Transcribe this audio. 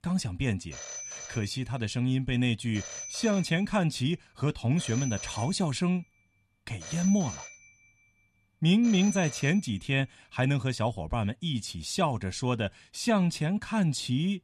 刚想辩解，可惜他的声音被那句“向前看齐”和同学们的嘲笑声给淹没了。明明在前几天还能和小伙伴们一起笑着说的“向前看齐